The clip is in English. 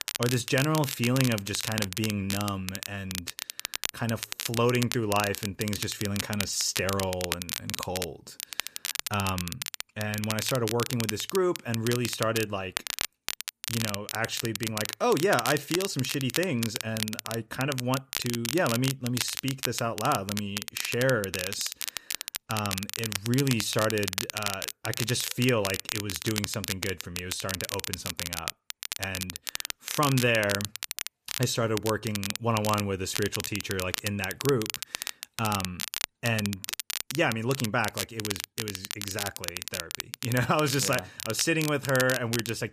or this general feeling of just kind of being numb and kind of floating through life and things just feeling kind of sterile and, and cold. Um, and when I started working with this group and really started like, you know, actually being like, oh yeah, I feel some shitty things and I kind of want to, yeah, let me let me speak this out loud. Let me share this. Um, it really started uh I could just feel like it was doing something good for me it was starting to open something up and from there I started working one-on-one with a spiritual teacher like in that group um and yeah I mean looking back like it was it was exactly therapy you know I was just yeah. like I was sitting with her and we were just